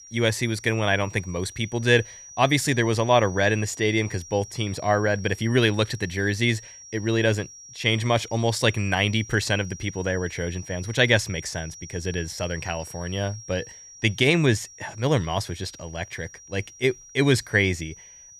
USC was going to win, I don't think most people did. Obviously there was a lot of red in the stadium cuz both teams are red, but if you really looked at the jerseys, it really doesn't change much, almost like 90% of the people there were Trojan fans, which I guess makes sense because it is Southern California. But the game was Miller Moss was just electric. Like it it was crazy.